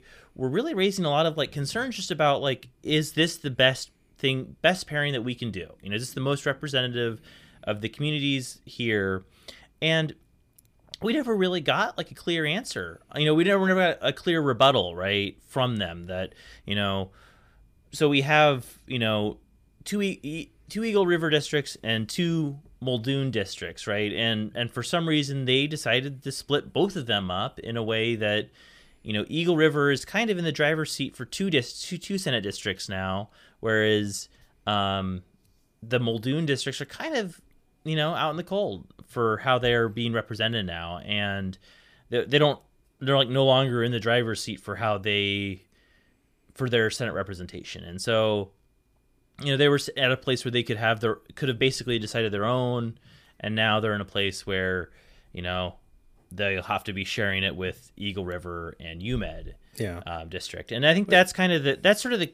were really raising a lot of like concerns just about like is this the best thing best pairing that we can do you know is this the most representative of the communities here and we never really got like a clear answer you know we never got a clear rebuttal right from them that you know so we have you know two e- e- two eagle river districts and two muldoon districts right and and for some reason they decided to split both of them up in a way that you know eagle river is kind of in the driver's seat for two dis two, two senate districts now whereas um the muldoon districts are kind of you know, out in the cold for how they're being represented now. And they don't, they're like no longer in the driver's seat for how they, for their Senate representation. And so, you know, they were at a place where they could have their, could have basically decided their own. And now they're in a place where, you know, they'll have to be sharing it with Eagle River and UMED yeah. um, district. And I think that's kind of the, that's sort of the